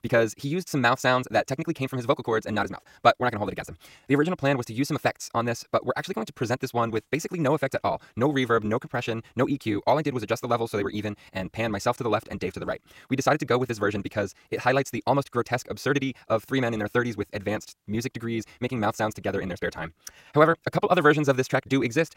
because he used some mouth sounds that technically came from his vocal cords and not his mouth. But we're not gonna hold it against him. The original plan was to use some effects on this, but we're actually going to present this one with basically no effects at all. No reverb, no compression, no EQ. All I did was adjust the levels so they were even and pan myself to the left and Dave to the right. We decided to go with this version because it highlights the almost grotesque absurdity of three men in their 30s with advanced music degrees making mouth sounds together in their spare time. However, a couple other versions of this track do exist.